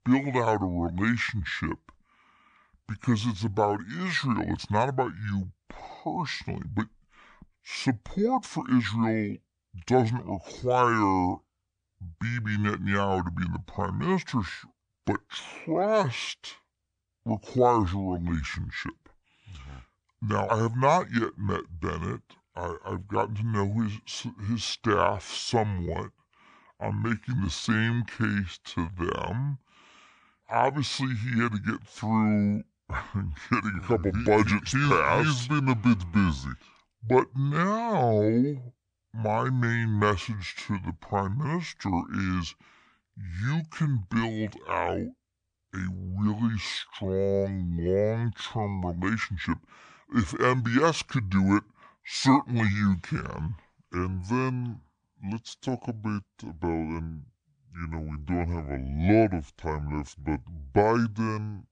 build out a relationship because it's about israel it's not about you personally but support for israel doesn't require bibi netanyahu to be in the prime minister, but trust requires a relationship mm-hmm. Now I have not yet met Bennett. I, I've gotten to know his his staff somewhat. I'm making the same case to them. Obviously, he had to get through getting a couple he, of budgets he's, passed. He's been a bit busy. But now my main message to the prime minister is: you can build out a really strong, long term relationship. If MBS could do it, certainly you can. And then let's talk a bit about. And you know, we don't have a lot of time left. But Biden.